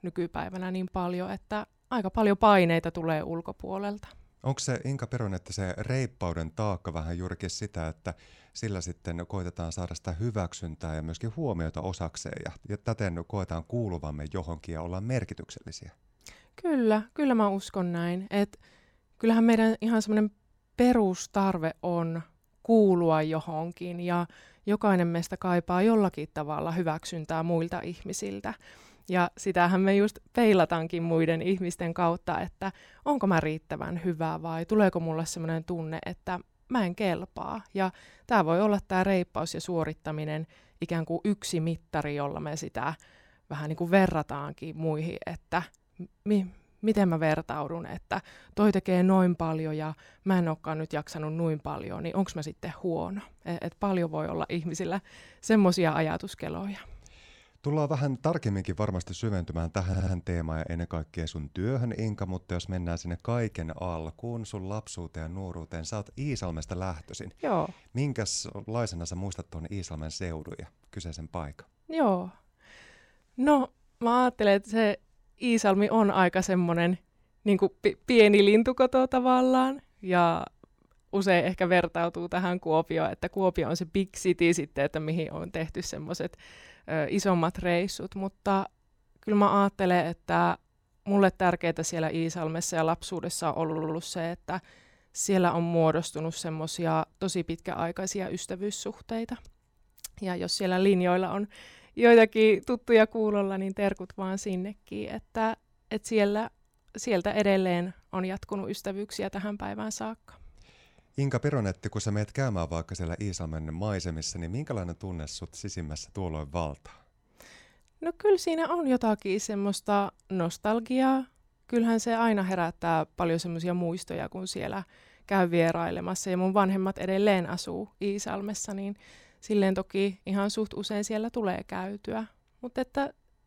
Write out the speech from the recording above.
nykypäivänä niin paljon, että aika paljon paineita tulee ulkopuolelta. Onko se Inka Peron, että se reippauden taakka vähän juurikin sitä, että sillä sitten koitetaan saada sitä hyväksyntää ja myöskin huomiota osakseen ja, ja täten koetaan kuuluvamme johonkin ja ollaan merkityksellisiä? Kyllä, kyllä mä uskon näin. että kyllähän meidän ihan semmoinen perustarve on kuulua johonkin ja jokainen meistä kaipaa jollakin tavalla hyväksyntää muilta ihmisiltä. Ja sitähän me just peilataankin muiden ihmisten kautta, että onko mä riittävän hyvä vai tuleeko mulle semmoinen tunne, että mä en kelpaa. Ja tämä voi olla tämä reippaus ja suorittaminen ikään kuin yksi mittari, jolla me sitä vähän niin kuin verrataankin muihin, että mi- miten mä vertaudun, että toi tekee noin paljon ja mä en olekaan nyt jaksanut noin paljon, niin onko mä sitten huono? Että paljon voi olla ihmisillä semmoisia ajatuskeloja. Tullaan vähän tarkemminkin varmasti syventymään tähän teemaan ja ennen kaikkea sun työhön, Inka, mutta jos mennään sinne kaiken alkuun, sun lapsuuteen ja nuoruuteen, sä oot Iisalmesta lähtöisin. Joo. sä muistat tuon Iisalmen seuduja, kyseisen paikan? Joo. No, mä ajattelen, että se Iisalmi on aika semmoinen niin p- pieni lintukoto tavallaan ja usein ehkä vertautuu tähän Kuopioon, että Kuopio on se big city sitten, että mihin on tehty semmoiset isommat reissut, mutta kyllä mä ajattelen, että mulle tärkeää siellä Iisalmessa ja lapsuudessa on ollut se, että siellä on muodostunut semmoisia tosi pitkäaikaisia ystävyyssuhteita ja jos siellä linjoilla on joitakin tuttuja kuulolla, niin terkut vaan sinnekin, että, et siellä, sieltä edelleen on jatkunut ystävyyksiä tähän päivään saakka. Inka Peronetti, kun sä meet käymään vaikka siellä Iisalmen maisemissa, niin minkälainen tunne sut sisimmässä tuolloin valtaa? No kyllä siinä on jotakin semmoista nostalgiaa. Kyllähän se aina herättää paljon semmoisia muistoja, kun siellä käy vierailemassa ja mun vanhemmat edelleen asuu Iisalmessa, niin silleen toki ihan suht usein siellä tulee käytyä. Mutta että